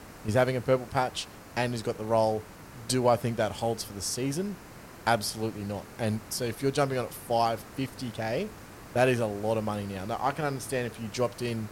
He's having a purple patch and he's got the role. Do I think that holds for the season? Absolutely not. And so if you're jumping on at 550K, that is a lot of money now. Now, I can understand if you dropped in,